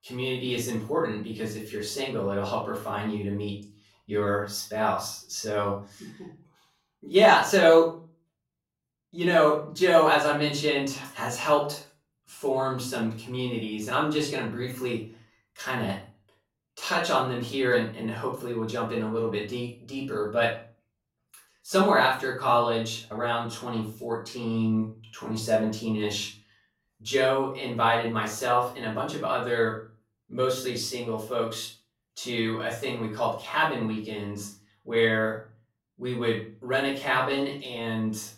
community is important because if you're single, it'll help refine you to meet. Your spouse. So, yeah. So, you know, Joe, as I mentioned, has helped form some communities. And I'm just going to briefly kind of touch on them here and, and hopefully we'll jump in a little bit de- deeper. But somewhere after college, around 2014, 2017 ish, Joe invited myself and a bunch of other mostly single folks to a thing we called cabin weekends, where we would run a cabin and